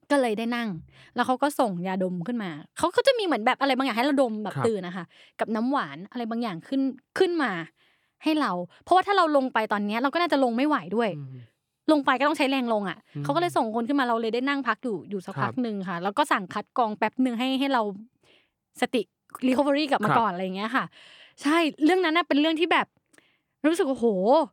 ก็เลยได้นั่งแล้วเขาก็ส่งยาดมขึ้นมาเขาเขาจะมีเหมือนแบบอะไรบางอย่างให้เราดมแบบตื่นนะคะกับน้ําหวานอะไรบางอย่างขึ้นขึ้นมาให้เราเพราะว่าถ้าเราลงไปตอนเนี้เราก็น่าจะลงไม่ไหวด้วย mm-hmm. ลงไปก็ต้องใช้แรงลงอะ่ะ mm-hmm. เขาก็เลยส่งคนขึ้นมาเราเลยได้นั่งพักอยู่อยู่สักพักหนึ่งค่ะแล้วก็สั่งคัดกองแป๊บหนึ่งให้ให้เราสติรีคอฟเวอรี่กลับมาก่อนอะไรยเงี้ยค่ะใช่เรื่องนั้นนะเป็นเรื่องที่แบบรู้สึกโอ้โ oh! ห